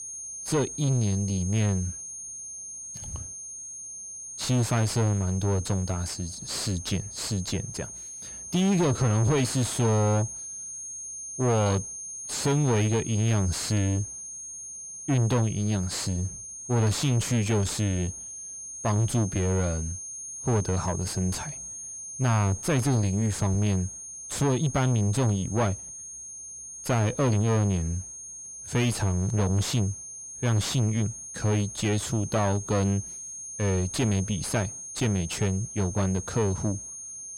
这一年里面，其实发生了蛮多的重大事件事件事件。这样，第一个可能会是说，我。身为一个营养师、运动营养师，我的兴趣就是帮助别人获得好的身材。那在这个领域方面，除了一般民众以外，在二零二二年非常荣幸、非常幸运，可以接触到跟健美比赛、健美圈有关的客户